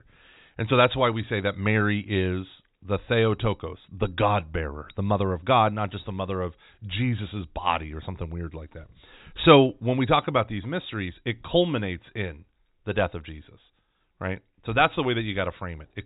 And so that's why we say that Mary is the Theotokos, the God bearer, the mother of God, not just the mother of Jesus' body or something weird like that. So when we talk about these mysteries, it culminates in the death of Jesus, right? So that's the way that you got to frame it.